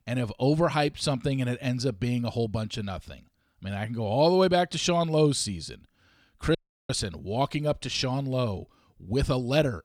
and have overhyped something and it ends up being a whole bunch of nothing. I mean, I can go all the way back to Sean Lowe's season. Chris Harrison walking up to Sean Lowe with a letter